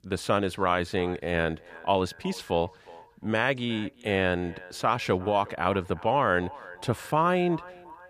the sun is rising and all is peaceful. Maggie and Sasha walk out of the barn to find